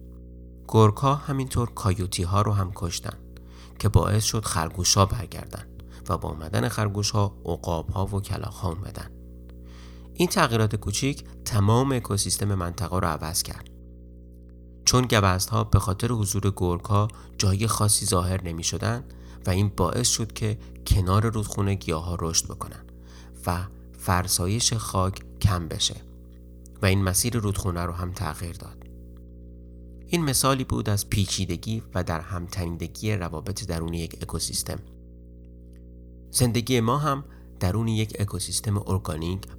گرگ ها همینطور کایوتی ها رو هم کشتند که باعث شد خرگوش ها برگردند و با آمدن خرگوش ها و ها و کلاخ ها اومدن. این تغییرات کوچیک تمام اکوسیستم منطقه رو عوض کرد. چون گبست ها به خاطر حضور گرگ ها جای خاصی ظاهر نمی و این باعث شد که کنار رودخونه گیاه ها رشد بکنند و فرسایش خاک کم بشه و این مسیر رودخونه رو هم تغییر داد. این مثالی بود از پیچیدگی و در هم تنیدگی روابط درون یک اکوسیستم. زندگی ما هم درون یک اکوسیستم ارگانیک